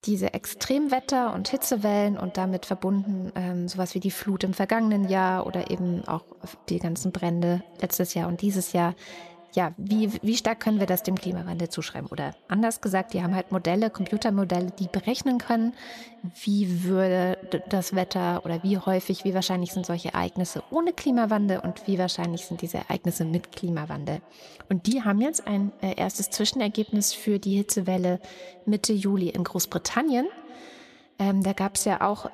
diese Extremwetter und Hitzewellen und damit verbunden sowas wie die Flut im vergangenen Jahr oder eben auch die ganzen Brände letztes Jahr und dieses Jahr. Ja, wie, wie stark können wir das dem Klimawandel zuschreiben? Oder anders gesagt, die haben halt Modelle, Computermodelle, die berechnen können, wie würde das Wetter oder wie häufig, wie wahrscheinlich sind solche Ereignisse ohne Klimawandel und wie wahrscheinlich sind diese Ereignisse mit Klimawandel? Und die haben jetzt ein äh, erstes Zwischenergebnis für die Hitzewelle Mitte Juli in Großbritannien. Ähm, da gab es ja auch